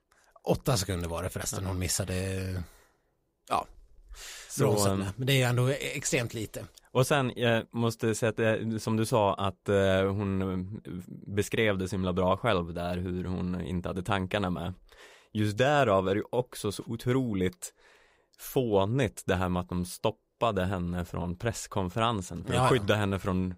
Åtta ja. sekunder var det förresten hon missade, ja, Så, Men det är ändå extremt lite. Och sen, jag måste säga att, det, som du sa, att eh, hon beskrev det så himla bra själv där, hur hon inte hade tankarna med. Just därav är det också så otroligt fånigt det här med att de stoppade henne från presskonferensen, för att Jaha, skydda ja. henne från